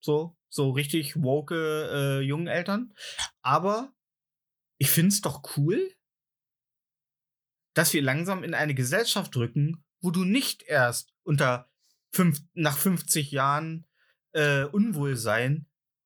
so so richtig woke äh, jungen Eltern, aber ich es doch cool, dass wir langsam in eine Gesellschaft rücken, wo du nicht erst unter fünf nach 50 Jahren äh, Unwohlsein